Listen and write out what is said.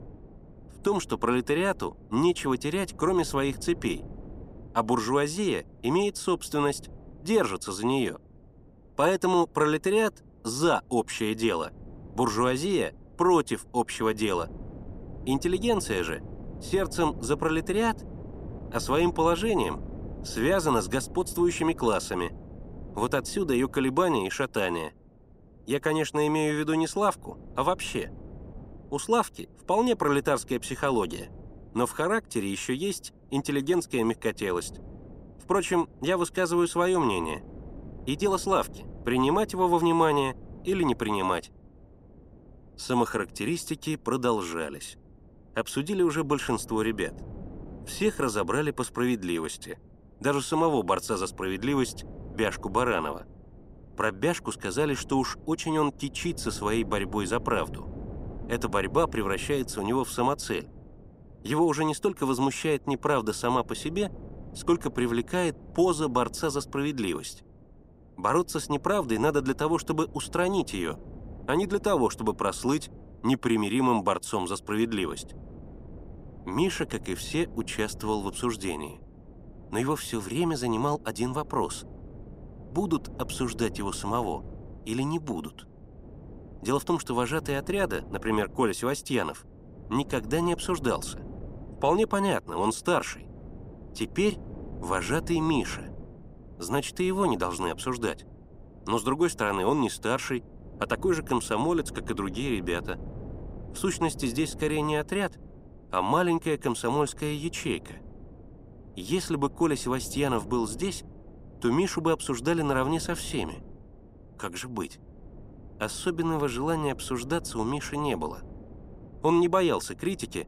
В том, что пролетариату нечего терять, кроме своих цепей, а буржуазия имеет собственность, держится за нее. Поэтому пролетариат — за общее дело, буржуазия — против общего дела. Интеллигенция же сердцем за пролетариат, а своим положением — связана с господствующими классами. Вот отсюда ее колебания и шатания. Я, конечно, имею в виду не Славку, а вообще. У Славки вполне пролетарская психология, но в характере еще есть интеллигентская мягкотелость. Впрочем, я высказываю свое мнение. И дело Славки — принимать его во внимание или не принимать. Самохарактеристики продолжались. Обсудили уже большинство ребят. Всех разобрали по справедливости — даже самого борца за справедливость, Бяшку Баранова. Про Бяшку сказали, что уж очень он течет со своей борьбой за правду. Эта борьба превращается у него в самоцель. Его уже не столько возмущает неправда сама по себе, сколько привлекает поза борца за справедливость. Бороться с неправдой надо для того, чтобы устранить ее, а не для того, чтобы прослыть непримиримым борцом за справедливость. Миша, как и все, участвовал в обсуждении но его все время занимал один вопрос. Будут обсуждать его самого или не будут? Дело в том, что вожатый отряда, например, Коля Севастьянов, никогда не обсуждался. Вполне понятно, он старший. Теперь вожатый Миша. Значит, и его не должны обсуждать. Но, с другой стороны, он не старший, а такой же комсомолец, как и другие ребята. В сущности, здесь скорее не отряд, а маленькая комсомольская ячейка. Если бы Коля Севастьянов был здесь, то Мишу бы обсуждали наравне со всеми. Как же быть? Особенного желания обсуждаться у Миши не было. Он не боялся критики,